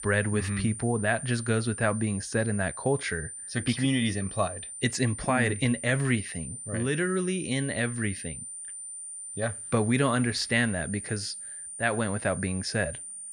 bread with mm-hmm. people. That just goes without being said in that culture. So, community is implied. It's implied mm-hmm. in everything, right. literally in everything. Yeah. But we don't understand that because that went without being said